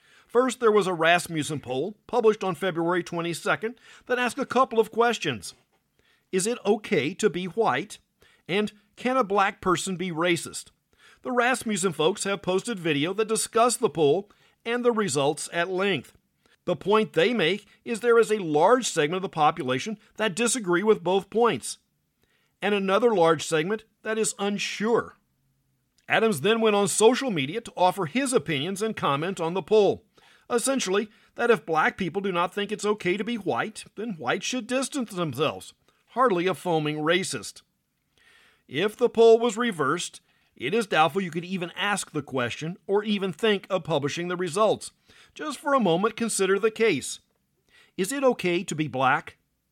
First there was a Rasmussen poll published on February 22nd that asked a couple of questions. Is it okay to be white and can a black person be racist? The Rasmussen folks have posted video that discuss the poll and the results at length. The point they make is there is a large segment of the population that disagree with both points and another large segment that is unsure. Adams then went on social media to offer his opinions and comment on the poll. Essentially, that if black people do not think it's okay to be white, then whites should distance themselves. Hardly a foaming racist. If the poll was reversed, it is doubtful you could even ask the question or even think of publishing the results. Just for a moment consider the case. Is it okay to be black?